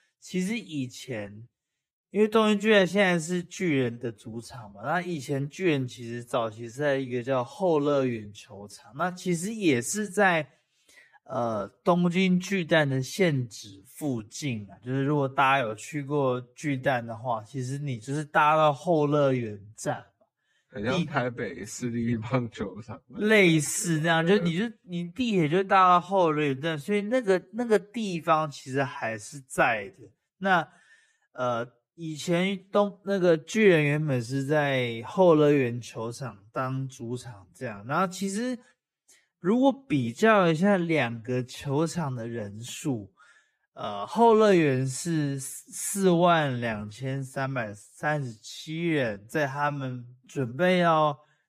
其实以前因为东京巨人现在是巨人的主场嘛，那以前巨人其实早期是在一个叫后乐园球场，那其实也是在。呃，东京巨蛋的现址附近啊，就是如果大家有去过巨蛋的话，其实你就是搭到后乐园站嘛，像台北市的棒球场，类似这样，就你就你地铁就搭到后乐园站，所以那个那个地方其实还是在的。那呃，以前东那个巨人原本是在后乐园球场当主场这样，然后其实如果比较一下两个球场的人数，呃，后乐园是四万两千三百三十七人，在他们准备要